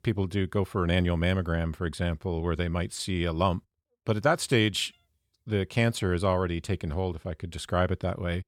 people do go for an annual mammogram for example where they might see a lump. But at that stage the cancer has already taken hold if I could describe it that way.